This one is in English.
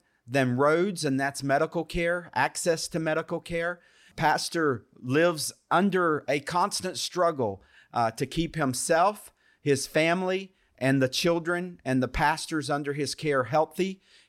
than roads, and that's medical care, access to medical care. Pastor lives under a constant struggle uh, to keep himself, his family, and the children and the pastors under his care healthy